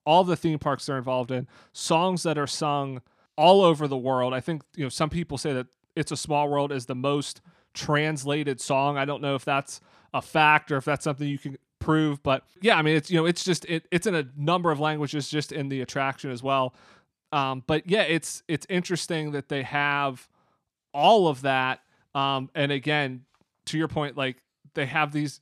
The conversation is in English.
all the theme parks they're involved in, songs that are sung all over the world. I think you know some people say that It's a Small World is the most translated song. I don't know if that's a fact or if that's something you can prove but yeah i mean it's you know it's just it, it's in a number of languages just in the attraction as well um but yeah it's it's interesting that they have all of that um and again to your point like they have these